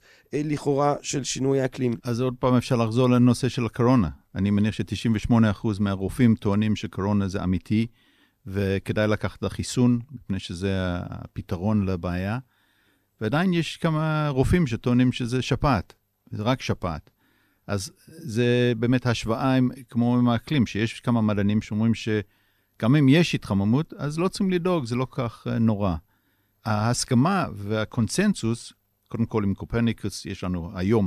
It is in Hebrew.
לכאורה של שינוי האקלים? אז עוד פעם אפשר לחזור לנושא של הקורונה. אני מניח ש-98% מהרופאים טוענים שקורונה זה אמיתי וכדאי לקחת החיסון, מפני שזה הפתרון לבעיה. ועדיין יש כמה רופאים שטוענים שזה שפעת, זה רק שפעת. אז זה באמת השוואה כמו עם האקלים, שיש כמה מדענים שאומרים שגם אם יש התחממות, אז לא צריכים לדאוג, זה לא כך uh, נורא. ההסכמה והקונסנזוס, קודם כל עם קופרניקוס יש לנו